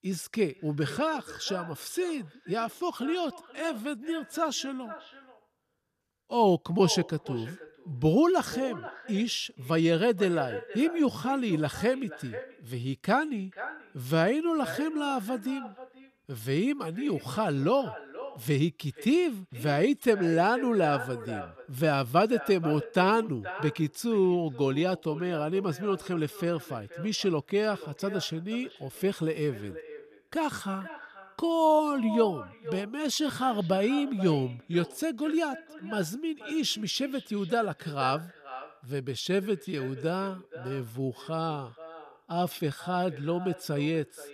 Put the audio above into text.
יזכה, ובכך שהמפסיד יהפוך להיות עבד נרצע שלו. או, כמו שכתוב, ברו לכם איש וירד אליי, אם יוכל להילחם איתי, והיכני, והיינו לכם לעבדים. ואם אני אוכל לו, לא, והיא כתיב, והייתם לנו לעבדים, ועבדתם אותנו. בקיצור, גוליית אומר, אני מזמין אתכם לפייר פייט. מי שלוקח הצד השני, הופך לעבד. ככה, כל יום, במשך ארבעים יום, יוצא גוליית, מזמין איש משבט יהודה לקרב, ובשבט יהודה מבוכה. אף אחד לא מצייץ,